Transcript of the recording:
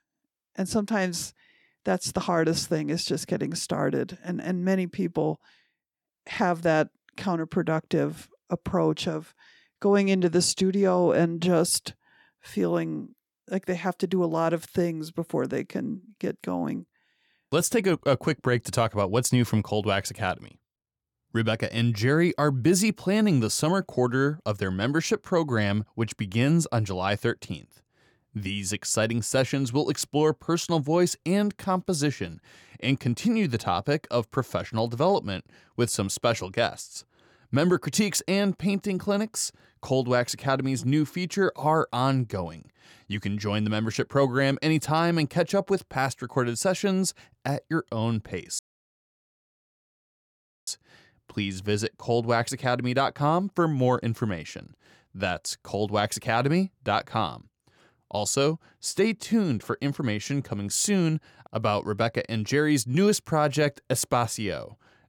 and sometimes that's the hardest thing is just getting started and and many people have that counterproductive approach of Going into the studio and just feeling like they have to do a lot of things before they can get going. Let's take a, a quick break to talk about what's new from Cold Wax Academy. Rebecca and Jerry are busy planning the summer quarter of their membership program, which begins on July 13th. These exciting sessions will explore personal voice and composition and continue the topic of professional development with some special guests, member critiques, and painting clinics. Cold Wax Academy's new feature are ongoing. You can join the membership program anytime and catch up with past recorded sessions at your own pace. Please visit coldwaxacademy.com for more information. That's coldwaxacademy.com. Also, stay tuned for information coming soon about Rebecca and Jerry's newest project, Espacio,